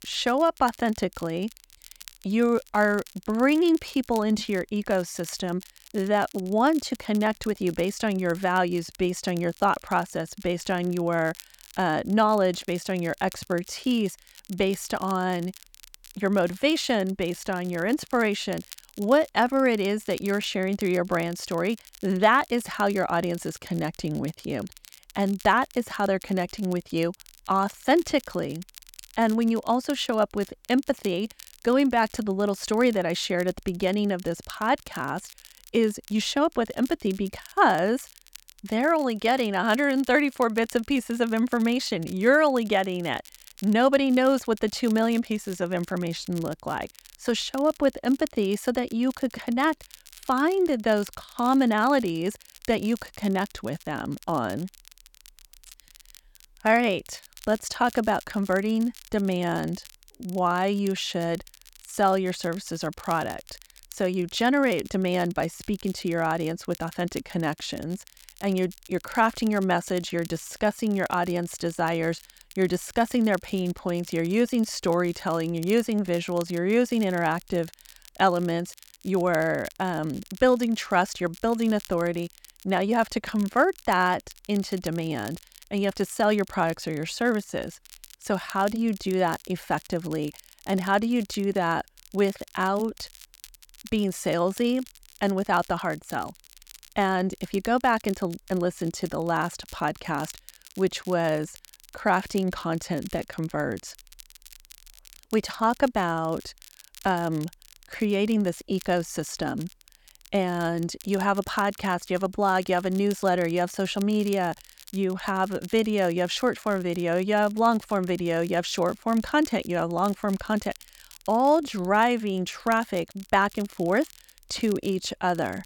show up authentically you are bringing people into your ecosystem that want to connect with you based on your values based on your thought process based on your uh, knowledge based on your expertise, based on your motivation, based on your inspiration, whatever it is that you're sharing through your brand story, that is how your audience is connecting with you. And that is how they're connecting with you authentically. And when you also show up with empathy, going back to the little story that I shared at the beginning of this podcast, is you show up with empathy because. They're only getting 134 bits of pieces of information. You're only getting it. Nobody knows what the 2 million pieces of information look like. So show up with empathy so that you could connect. Find those commonalities that you could connect with them on. All right, let's talk about converting demand, why you should sell your services or product. So you generate demand by speaking to your audience with authentic connections. And you're, you're crafting your message, you're discussing your audience desires, you're discussing their pain points, you're using storytelling, you're using visuals, you're using interactive elements, you're um, building trust, you're building authority. Now you have to convert that into demand and you have to sell your products or your services. So, how do you do that effectively? And how do you do that without being salesy and without the hard sell? and if you go back into and listen to the last podcast which was crafting content that converts we talk about um, creating this ecosystem and you have a podcast you have a blog you have a newsletter you have social media you have video you have short form video you have long form video you have short form content you have long form content all driving traffic back and forth to each other